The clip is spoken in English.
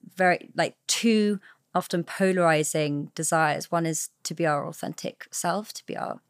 very like two often polarizing desires one is to be our authentic self to be our